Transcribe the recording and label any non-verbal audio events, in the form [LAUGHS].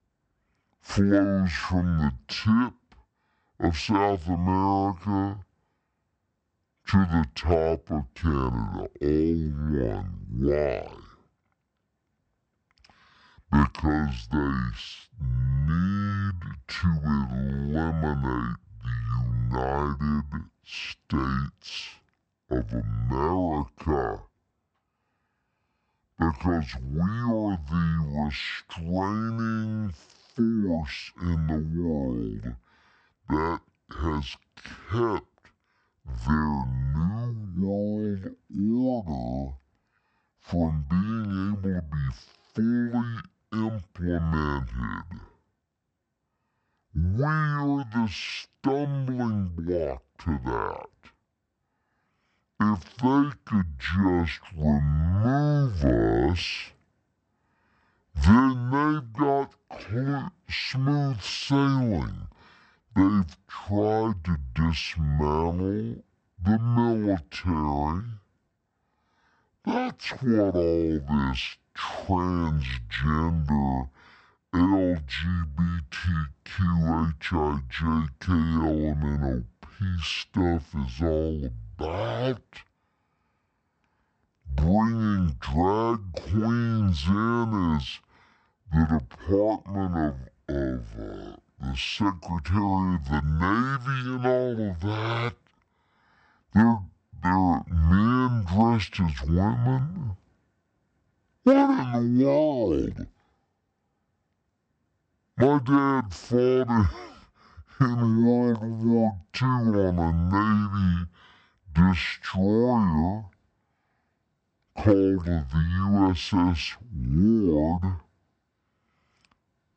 flows from the tip. Of South America to the top of Canada, all one. Why? Because they need to eliminate the United States of America. Because we are the restraining force in the world that has kept their New World Order from being able to be fully implemented. We are the stumbling block to that. If they could just remove us. Then they've got smooth sailing. They've tried to dismantle the military. That's what all this transgender lgbtq H-I-J-K, L-M-N-O-P stuff is all about. Bringing drag queens in as the department of, of uh, the Secretary of the Navy and all of that. They're, they're men dressed as women. What in the world? My dad fought in. [LAUGHS] In World War II, on a Navy destroyer called the USS Ward,